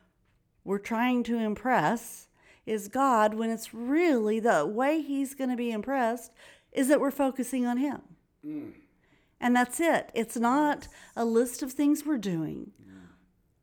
we're trying to impress is God, when it's really the way he's going to be impressed is that we're focusing on him. Mm. And that's it, it's not a list of things we're doing,